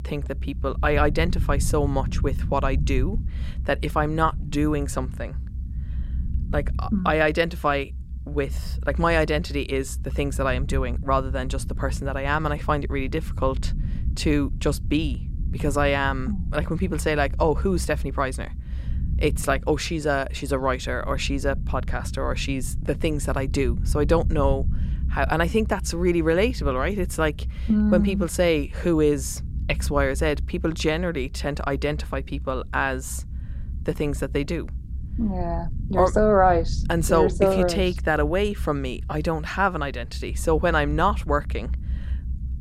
think that people i identify so much with what i do that if i'm not doing something like mm-hmm. I, I identify with like my identity is the things that i am doing rather than just the person that i am and i find it really difficult to just be because i am mm. like when people say like oh who's stephanie preisner it's like oh she's a she's a writer or she's a podcaster or she's the things that i do so i don't know how and i think that's really relatable right it's like mm. when people say who is x y or z people generally tend to identify people as the things that they do yeah, you're or, so right. And so, so if you right. take that away from me, I don't have an identity. So when I'm not working